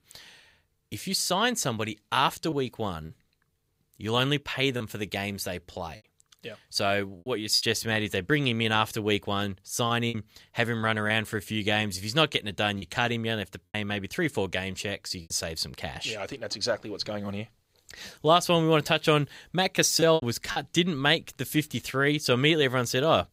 If you sign somebody after week one, you'll only pay them for the games they play. Yep. So, what you're suggesting, Matt, is they bring him in after week one, sign him, have him run around for a few games. If he's not getting it done, you cut him. You only have to pay him maybe three, or four game checks. You can save some cash. Yeah, I think that's exactly what's going on here. Last one we want to touch on Matt Cassell was cut, didn't make the 53. So, immediately everyone said, Oh,